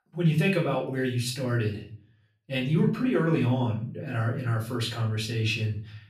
When you think about where you started, and you were pretty early on at our in our first conversation